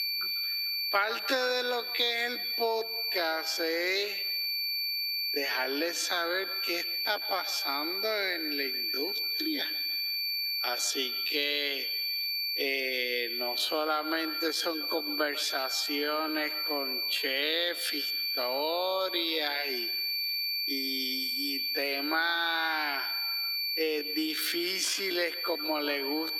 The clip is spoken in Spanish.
Parte de lo que es el podcast es dejarles saber qué está pasando en la industria. Así que eh, no solamente son conversaciones con chefs, historias y, y, y temas eh, difíciles, como le